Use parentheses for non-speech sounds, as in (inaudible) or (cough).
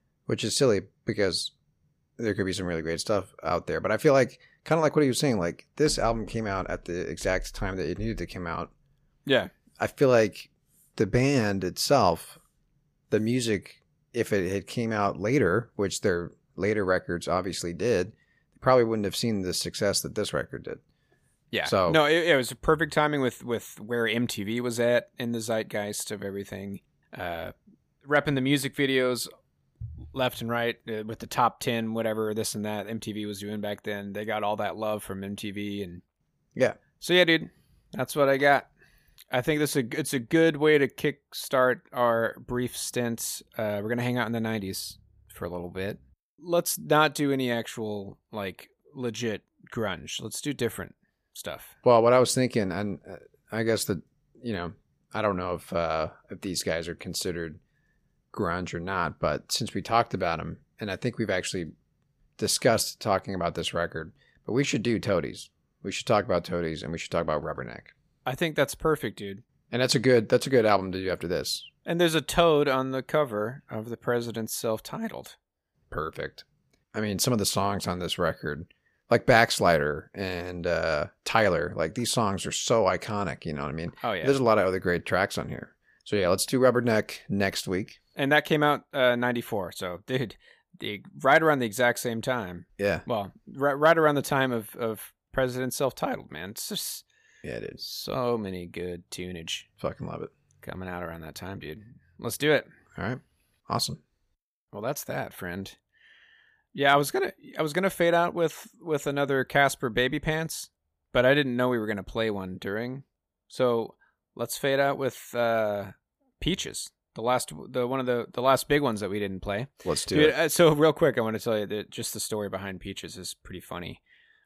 Which is silly because there could be some really great stuff out there. But I feel like kinda like what he was saying, like this album came out at the exact time that it needed to come out. Yeah. I feel like the band itself the music if it had came out later which their later records obviously did probably wouldn't have seen the success that this record did yeah so no it, it was a perfect timing with with where mtv was at in the zeitgeist of everything uh repping the music videos left and right with the top 10 whatever this and that mtv was doing back then they got all that love from mtv and yeah so yeah dude that's what i got I think this is a, it's a good way to kick start our brief stints. Uh, we're gonna hang out in the nineties for a little bit. Let's not do any actual like legit grunge. Let's do different stuff. Well, what I was thinking, and I guess that you know I don't know if uh, if these guys are considered grunge or not, but since we talked about them and I think we've actually discussed talking about this record, but we should do toadies. we should talk about toadies and we should talk about rubberneck. I think that's perfect, dude. And that's a good that's a good album to do after this. And there's a toad on the cover of the President's Self Titled. Perfect. I mean, some of the songs on this record, like Backslider and uh, Tyler, like these songs are so iconic, you know what I mean? Oh yeah. There's a lot of other great tracks on here. So yeah, let's do rubberneck next week. And that came out uh ninety four, so dude, the right around the exact same time. Yeah. Well, right, right around the time of, of president's Self Titled, man. It's just yeah, it is so many good tunage. Fucking so love it. Coming out around that time, dude. Let's do it. All right. Awesome. Well, that's that, friend. Yeah, I was going to I was going to fade out with with another Casper baby pants, but I didn't know we were going to play one during. So, let's fade out with uh Peaches, the last the one of the the last big ones that we didn't play. Let's do. it. (laughs) so, real quick, I want to tell you that just the story behind Peaches is pretty funny.